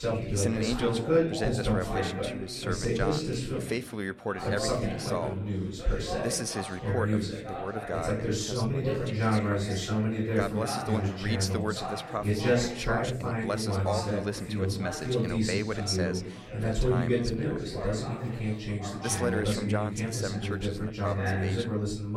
He sent an angel to present this revelation to his servant John, who faithfully reported everything he saw. This is his report of the Word of God and the testimony of Jesus Christ. God blesses the one who reads the words of this prophecy to the church, and he blesses all who listen to its message and obey what it says, for the time is near. This letter is from John to the seven churches in the province of Asia.